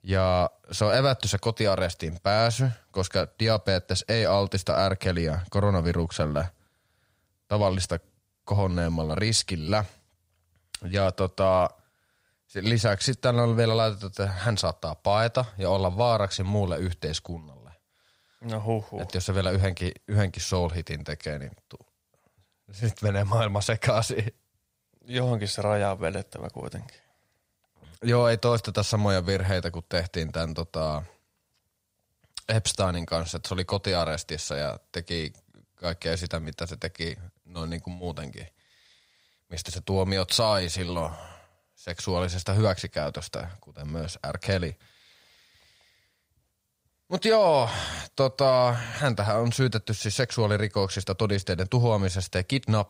ja se on evätty se kotiarestiin pääsy, koska diabetes ei altista ärkeliä koronaviruksella tavallista kohonneemmalla riskillä. Ja tota, sen lisäksi täällä on vielä laitettu, että hän saattaa paeta ja olla vaaraksi muulle yhteiskunnalle. No Että jos se vielä yhdenkin, solhitin soul hitin tekee, niin tuu. sitten menee maailma sekaisin johonkin se raja on vedettävä kuitenkin. Joo, ei toisteta samoja virheitä, kuin tehtiin tämän tota Epsteinin kanssa, että se oli kotiarestissa ja teki kaikkea sitä, mitä se teki noin niin kuin muutenkin, mistä se tuomiot sai silloin seksuaalisesta hyväksikäytöstä, kuten myös R. Kelly. Mutta joo, tota, on syytetty siis seksuaalirikoksista, todisteiden tuhoamisesta ja